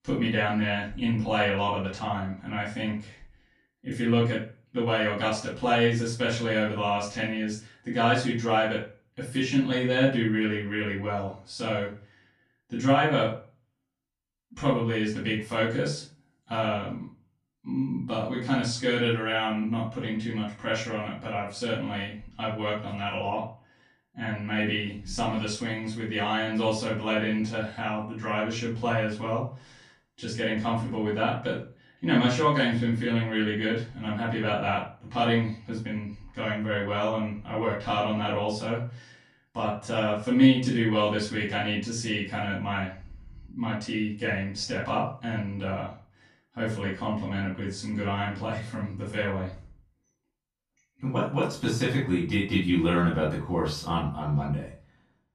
put me down there in play a lot of the time and i think if you look at the way augusta plays especially over the last 10 years the guys who drive it efficiently there do really really well so the driver probably is the big focus um but we kind of skirted around not putting too much pressure on it. But I've certainly I've worked on that a lot, and maybe some of the swings with the irons also bled into how the driver should play as well. Just getting comfortable with that. But you know my short game's been feeling really good, and I'm happy about that. The putting has been going very well, and I worked hard on that also. But uh, for me to do well this week, I need to see kind of my my tee game step up and. Uh, Hopefully complemented with some good iron play from the fairway what what specifically did, did you learn about the course on, on Monday?